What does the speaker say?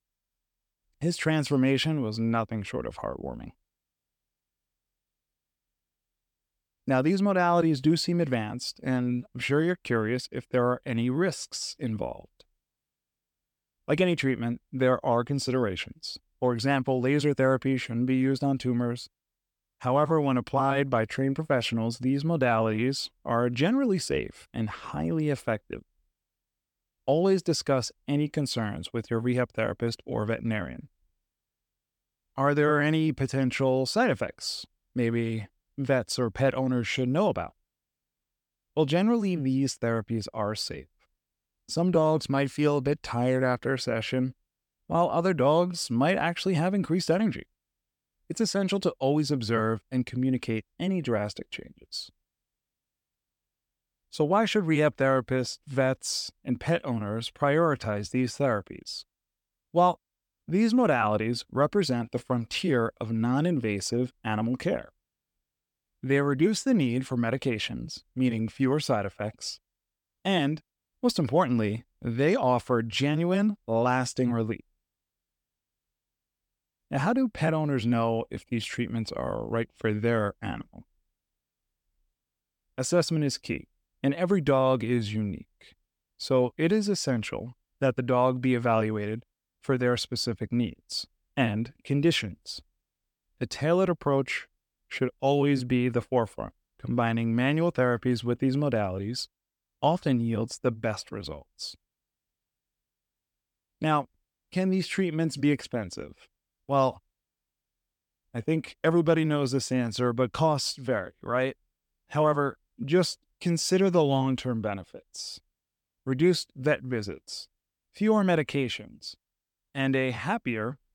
His transformation was nothing short of heartwarming. Now, these modalities do seem advanced, and I'm sure you're curious if there are any risks involved. Like any treatment, there are considerations. For example, laser therapy shouldn't be used on tumors. However, when applied by trained professionals, these modalities are generally safe and highly effective. Always discuss any concerns with your rehab therapist or veterinarian. Are there any potential side effects? Maybe vets or pet owners should know about? Well, generally, these therapies are safe. Some dogs might feel a bit tired after a session, while other dogs might actually have increased energy. It's essential to always observe and communicate any drastic changes. So, why should rehab therapists, vets, and pet owners prioritize these therapies? Well, these modalities represent the frontier of non invasive animal care. They reduce the need for medications, meaning fewer side effects, and most importantly, they offer genuine, lasting relief. Now, how do pet owners know if these treatments are right for their animal? Assessment is key. And every dog is unique. So it is essential that the dog be evaluated for their specific needs and conditions. The tailored approach should always be the forefront. Combining manual therapies with these modalities often yields the best results. Now, can these treatments be expensive? Well, I think everybody knows this answer, but costs vary, right? However, just Consider the long term benefits reduced vet visits, fewer medications, and a happier,